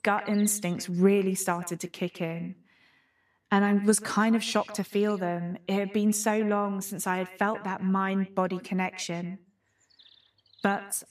gut instincts really started to kick in and I was kind of shocked to feel them. It had been so long since I had felt that mind body connection. But